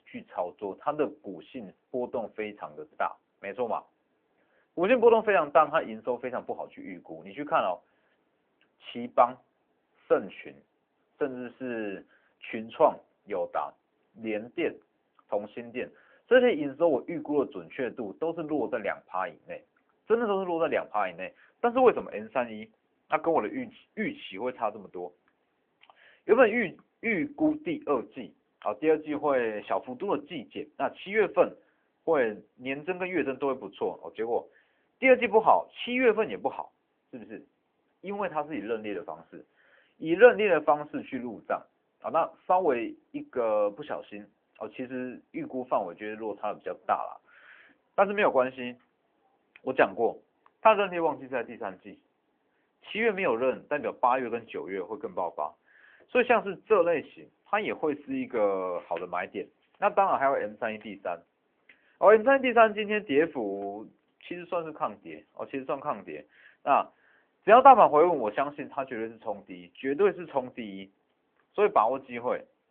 去操作，它的股性波动非常的大，没错嘛。股性波动非常大，它的营收非常不好去预估。你去看哦，奇邦、盛群，甚至是群创、友达、联电。同心电，这些影收，我预估的准确度都是落在两趴以内，真的都是落在两趴以内。但是为什么 N 三一它跟我的预期预期会差这么多？原本预预估第二季啊、哦，第二季会小幅度的季减，那七月份会年增跟月增都会不错哦。结果第二季不好，七月份也不好，是不是？因为它是以认列的方式，以认列的方式去入账啊、哦，那稍微一个不小心。哦，其实预估范围就是落差的比较大啦，但是没有关系，我讲过，他认力旺季是在第三季，七月没有认，代表八月跟九月会更爆发，所以像是这类型，它也会是一个好的买点。那当然还有 M 三一 D 三，哦，M 三一 D 三今天跌幅其实算是抗跌，哦，其实算抗跌。那只要大盘回稳，我相信它绝对是冲低，绝对是冲第一，所以把握机会。